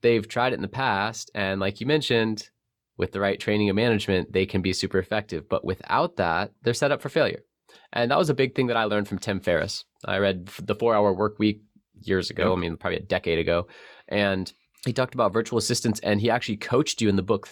They've tried it in the past. And like you mentioned, with the right training and management, they can be super effective. But without that, they're set up for failure. And that was a big thing that I learned from Tim Ferriss. I read the four hour work week years ago, I mean, probably a decade ago. And he talked about virtual assistants and he actually coached you in the book